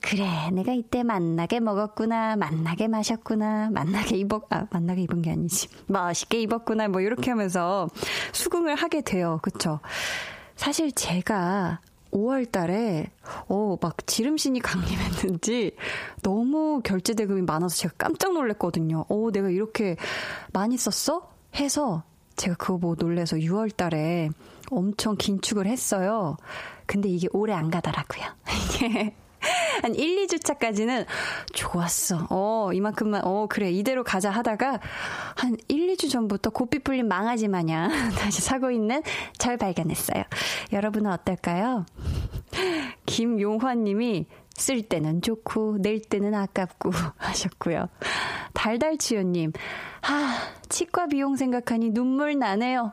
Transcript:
그래 내가 이때 만나게 먹었구나 만나게 마셨구나 만나게 입었 아 만나게 입은 게 아니지 맛있게 입었구나 뭐 이렇게 하면서 수긍을 하게 돼요 그렇죠 사실 제가 5월달에 어막 지름신이 강림했는지 너무 결제 대금이 많아서 제가 깜짝 놀랐거든요 어 내가 이렇게 많이 썼어 해서 제가 그거 보고 놀래서 6월달에 엄청 긴축을 했어요 근데 이게 오래 안 가더라고요. 한 1, 2주차까지는 좋았어. 어, 이만큼만. 어, 그래. 이대로 가자 하다가 한 1, 2주 전부터 고삐 풀린 망아지마냥 다시 사고 있는 잘 발견했어요. 여러분은 어떨까요? 김용환 님이 쓸 때는 좋고 낼 때는 아깝고 하셨고요. 달달지윤 님. 아, 치과 비용 생각하니 눈물 나네요.